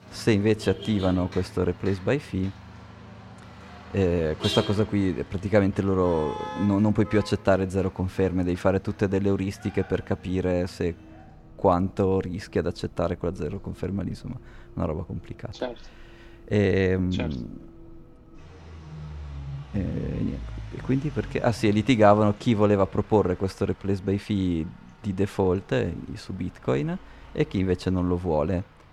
se invece attivano questo replace by fee, eh, questa cosa qui praticamente loro non, non puoi più accettare zero conferme, devi fare tutte delle euristiche per capire se quanto rischi ad accettare quella zero conferma lì, insomma, è una roba complicata. certo, e, certo. E quindi perché? Ah sì, litigavano chi voleva proporre questo replace by fee di default su Bitcoin e chi invece non lo vuole.